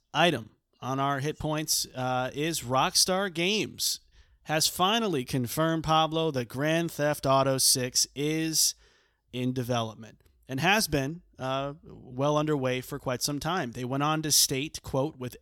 item on our hit points uh is rockstar games has finally confirmed pablo that grand theft auto six is in development and has been uh, well underway for quite some time they went on to state quote with